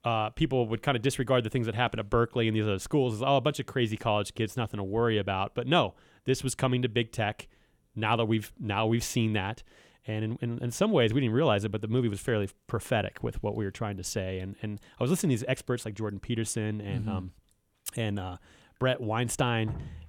Uh, people would kind of disregard the things that happened at Berkeley and these other schools all oh, a bunch of crazy college kids nothing to worry about but no this was coming to big tech now that we've now we've seen that and in, in, in some ways we didn't realize it but the movie was fairly prophetic with what we were trying to say and and I was listening to these experts like Jordan Peterson and mm-hmm. um, and uh, Brett Weinstein